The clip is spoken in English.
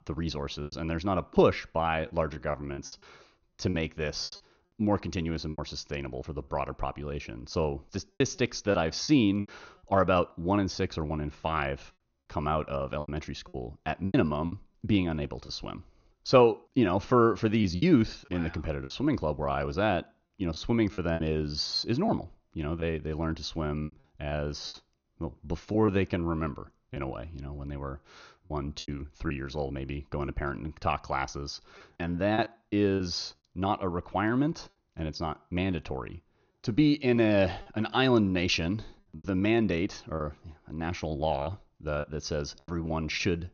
the resources and there's not a push by larger governments to make this more continuous and more sustainable for the broader population so statistics that i've seen are about one in six or one in five come out of elementary school at minimum being unable to swim so you know for, for these youth wow. in the competitive swimming club where i was at you know swimming for them is is normal you know they they learn to swim as well, before they can remember in a way, you know, when they were one, two, three years old, maybe going to parent and talk classes. And that is not a requirement and it's not mandatory to be in a, an island nation with a mandate or a national law that, that says everyone should